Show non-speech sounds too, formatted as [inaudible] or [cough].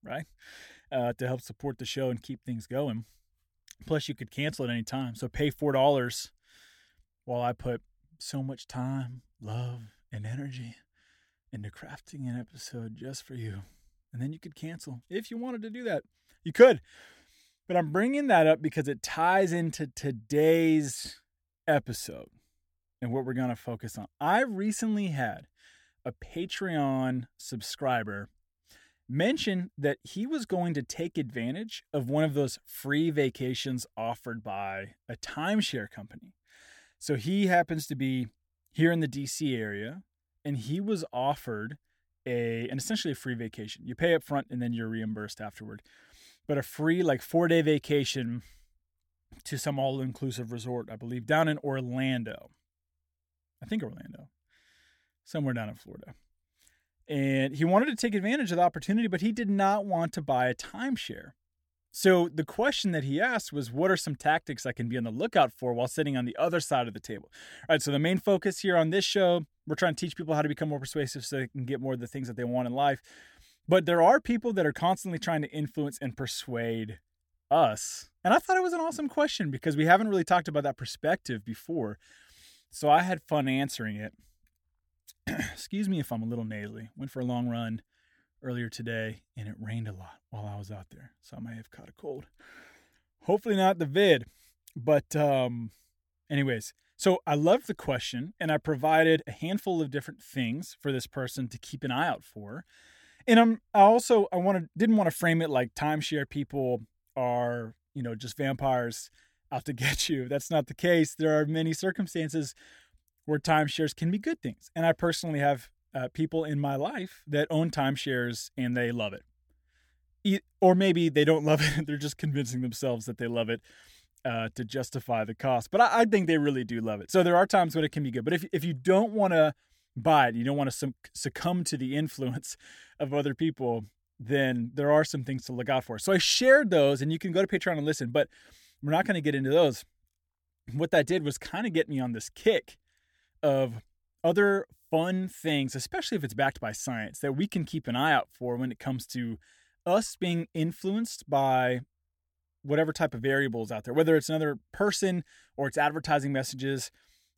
right? Uh, to help support the show and keep things going. Plus, you could cancel at any time. So, pay $4 while I put so much time, love, and energy into crafting an episode just for you. And then you could cancel if you wanted to do that. You could. But I'm bringing that up because it ties into today's episode and what we're going to focus on. I recently had a Patreon subscriber mentioned that he was going to take advantage of one of those free vacations offered by a timeshare company. So he happens to be here in the DC area and he was offered a an essentially a free vacation. You pay up front and then you're reimbursed afterward. But a free like 4-day vacation to some all-inclusive resort, I believe down in Orlando. I think Orlando. Somewhere down in Florida. And he wanted to take advantage of the opportunity, but he did not want to buy a timeshare. So, the question that he asked was, What are some tactics I can be on the lookout for while sitting on the other side of the table? All right. So, the main focus here on this show, we're trying to teach people how to become more persuasive so they can get more of the things that they want in life. But there are people that are constantly trying to influence and persuade us. And I thought it was an awesome question because we haven't really talked about that perspective before. So, I had fun answering it excuse me if i'm a little nasally went for a long run earlier today and it rained a lot while i was out there so i may have caught a cold hopefully not the vid but um anyways so i love the question and i provided a handful of different things for this person to keep an eye out for and i'm i also i wanted, didn't want to frame it like timeshare people are you know just vampires out to get you that's not the case there are many circumstances where timeshares can be good things. And I personally have uh, people in my life that own timeshares and they love it. Or maybe they don't love it. [laughs] They're just convincing themselves that they love it uh, to justify the cost. But I, I think they really do love it. So there are times when it can be good. But if, if you don't wanna buy it, you don't wanna succumb to the influence of other people, then there are some things to look out for. So I shared those and you can go to Patreon and listen, but we're not gonna get into those. What that did was kind of get me on this kick. Of other fun things, especially if it's backed by science, that we can keep an eye out for when it comes to us being influenced by whatever type of variables out there, whether it's another person or it's advertising messages,